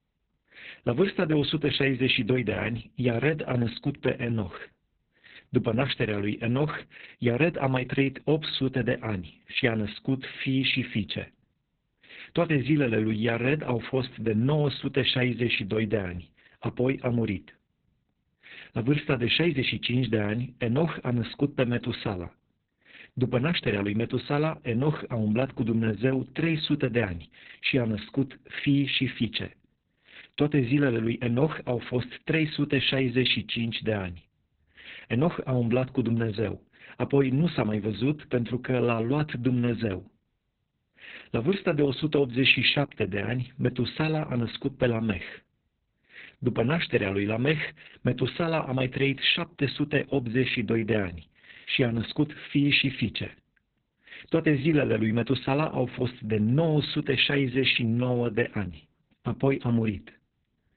La vârsta de 162 de ani, Iared a născut pe Enoch. După nașterea lui Enoch, Iared a mai trăit 800 de ani și a născut fii și fice. Toate zilele lui Iared au fost de 962 de ani, apoi a murit. La vârsta de 65 de ani, Enoch a născut pe Metusala. După nașterea lui Metusala, Enoch a umblat cu Dumnezeu 300 de ani și a născut fii și fice. Toate zilele lui Enoch au fost 365 de ani. Enoch a umblat cu Dumnezeu, apoi nu s-a mai văzut pentru că l-a luat Dumnezeu. La vârsta de 187 de ani, Metusala a născut pe Lameh. După nașterea lui Lameh, Metusala a mai trăit 782 de ani și a născut fii și fice. Toate zilele lui Metusala au fost de 969 de ani. Apoi a murit.